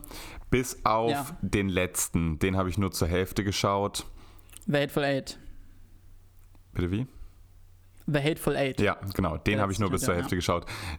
Bis auf ja. den letzten. Den habe ich nur zur Hälfte geschaut. The Hateful Eight. Bitte wie? The Hateful Eight. Ja, genau. Den habe ich nur bis hätte, zur Hälfte ja. geschaut.